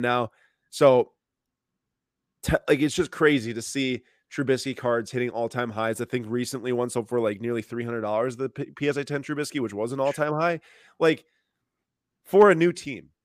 now. So t- like it's just crazy to see Trubisky cards hitting all time highs. I think recently one sold for like nearly 300 dollars the P- PSA 10 Trubisky, which was an all-time high. Like for a new team,